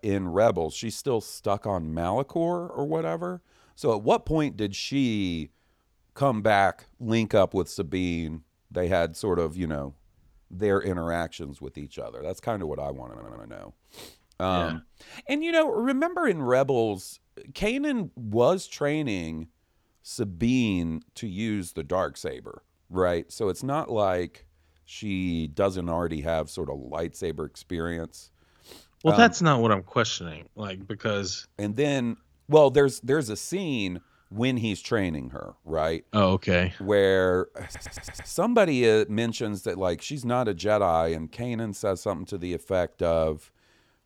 in Rebels, she's still stuck on Malachor or whatever. So at what point did she come back, link up with Sabine? They had sort of, you know. Their interactions with each other—that's kind of what I want to know. Um, yeah. And you know, remember in Rebels, Kanan was training Sabine to use the dark saber, right? So it's not like she doesn't already have sort of lightsaber experience. Well, um, that's not what I'm questioning, like because. And then, well, there's there's a scene. When he's training her, right? Oh, okay. Where somebody uh, mentions that, like she's not a Jedi, and Kanan says something to the effect of,